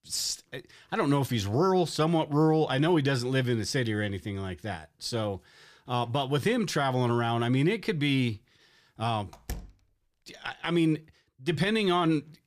I don't know if he's rural, somewhat rural. I know he doesn't live in the city or anything like that. So, uh, but with him traveling around, I mean, it could be. Uh, I, I mean depending on